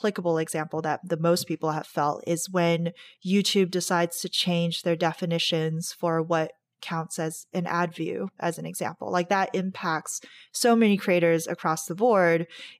example that the most people have felt is when YouTube decides to change their definitions for what counts as an ad view, as an example. Like that impacts so many creators across the board